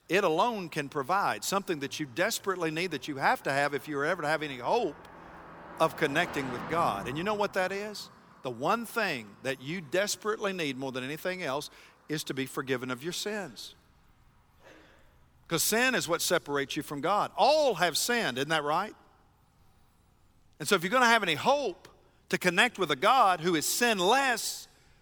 it alone can provide, something that you desperately need that you have to have if you're ever to have any hope of connecting with God. And you know what that is? The one thing that you desperately need more than anything else is to be forgiven of your sins. Because sin is what separates you from God. All have sinned, isn't that right? And so, if you're going to have any hope to connect with a God who is sinless